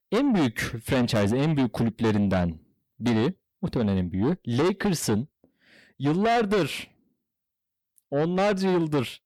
en büyük franchise en büyük kulüplerinden biri, muhtemelen en büyüğü Lakers'ın yıllardır onlarca yıldır